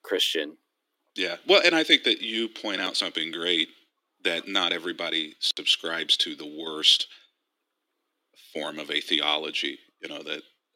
Christian. Yeah. Well, and I think that you point out something great that not everybody subscribes to the worst form of a theology, you know, that.